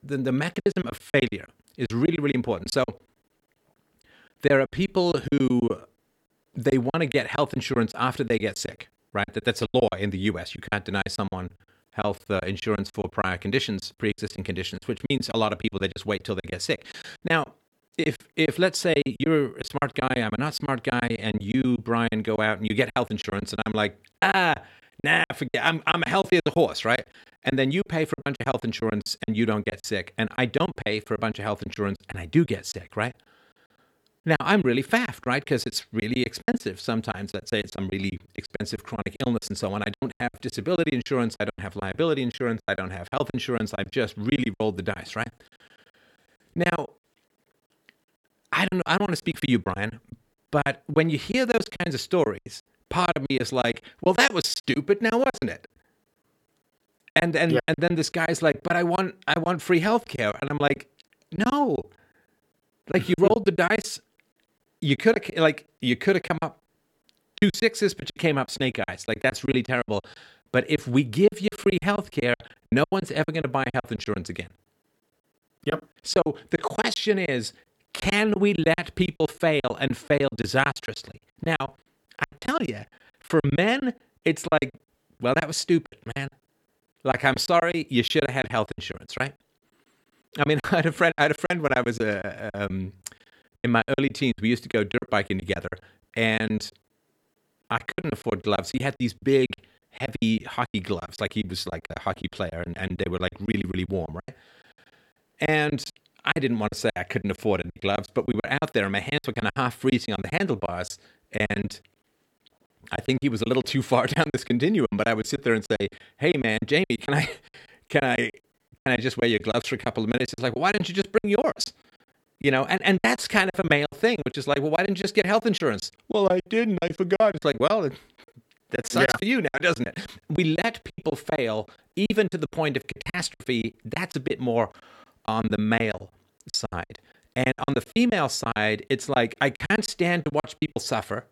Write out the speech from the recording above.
the, the, the mechanism of failure is really, really important. so there are people who, they want to get health insurance after they get sick. Right that, that's a law in the U.S. You can't deny someone health uh, insurance for prior conditions, pre-existing conditions, which means a lot of people they just wait till they get sick. Now, if, if let's say you're a smart guy, I'm a not smart guy, and you, Brian, go out and you get health insurance, and I'm like, "Ah, nah, forget, I'm as healthy as a horse, right? And then you pay for a bunch of health insurance and you don't get sick, and I don't pay for a bunch of health insurance, and I do get sick, right? Now, I'm really faffed, right? Because it's really expensive sometimes. Let's say it's some really expensive chronic illness and so on. I don't have disability insurance. I don't have liability insurance. I don't have health insurance. I've just really rolled the dice, right? Now, I don't know. I don't want to speak for you, Brian. But when you hear those kinds of stories, part of me is like, well, that was stupid now, wasn't it? And, and, yeah. and then this guy's like, but I want, I want free health care. And I'm like, no. Like, you rolled the dice. You could have like you could have come up two sixes, but you came up snake eyes. Like that's really terrible. But if we give you free health care, no one's ever going to buy health insurance again. Yep. So the question is, can we let people fail and fail disastrously? Now, I tell you, for men, it's like, well, that was stupid, man. Like I'm sorry, you should have had health insurance, right? I mean, I had a friend. I had a friend when I was a um, in my early teens, we used to go dirt biking together, and I couldn't afford gloves. He had these big, heavy hockey gloves, like he was like a hockey player, and, and they were like really, really warm, right? And I didn't want to say I couldn't afford any gloves, but we were out there and my hands were kind of half freezing on the handlebars. And I think he was a little too far down this continuum, but I would sit there and say, Hey man, Jamie, can I can I can I just wear your gloves for a couple of minutes? He's like, well, why don't you just bring yours? you know and, and that's kind of a male thing which is like well why didn't you just get health insurance well i didn't i forgot it's like well it, that sucks yeah. for you now doesn't it we let people fail even to the point of catastrophe that's a bit more on the male side and on the female side it's like i can't stand to watch people suffer